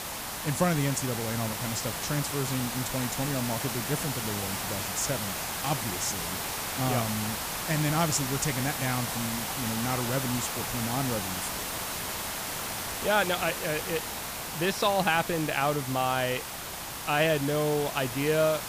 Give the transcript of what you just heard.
in front of the ncaa and all that kind of stuff transfers in, in 2020 are markedly different than they were in 2007 obviously um, yeah. and then obviously we're taking that down from you know not a revenue sport to a non-revenue sport yeah no I, uh, it, this all happened out of my i had no idea